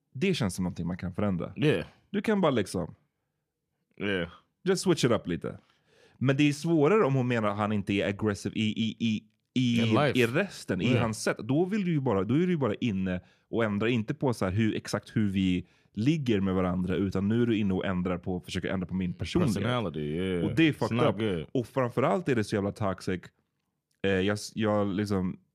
det känns som någonting man kan förändra. Yeah. Du kan bara liksom... Yeah. Just switch it up lite. Men det är svårare om hon menar att han inte är aggressive i... i, i i, I resten, i yeah. hans sätt, då, vill du ju bara, då är du ju bara inne och ändrar. Inte på så här hur, exakt hur vi ligger med varandra, utan nu är du inne och ändrar på, försöker ändra på min personlighet. Yeah. Och det är fucked up. Och framförallt är det så jävla toxic. Eh, jag, jag liksom,